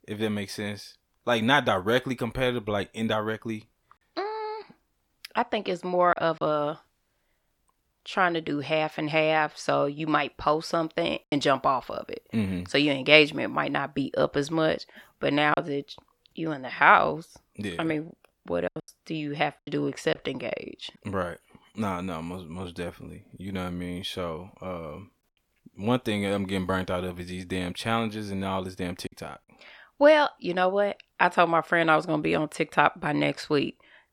If that makes sense. Like not directly competitive, but like indirectly. Mm, I think it's more of a trying to do half and half. So you might post something and jump off of it. Mm-hmm. So your engagement might not be up as much, but now that you're in the house, yeah. I mean, what else do you have to do except engage? Right? No, no, most, most definitely. You know what I mean? So, um, one thing I'm getting burnt out of is these damn challenges and all this damn TikTok. Well, you know what? I told my friend I was gonna be on TikTok by next week,